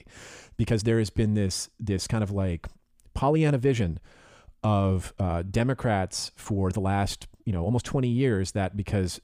because there has been this this kind of like Pollyanna vision. Of uh, Democrats for the last, you know, almost twenty years, that because